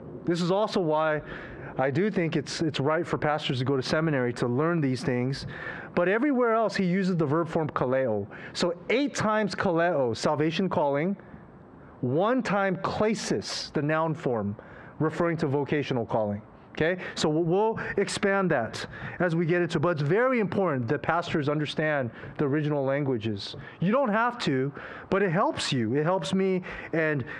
this is also why i do think it's it's right for pastors to go to seminary to learn these things but everywhere else he uses the verb form kaleo so eight times kaleo salvation calling one time klesis the noun form referring to vocational calling okay so we'll expand that as we get into it. but it's very important that pastors understand the original languages you don't have to but it helps you. It helps me. And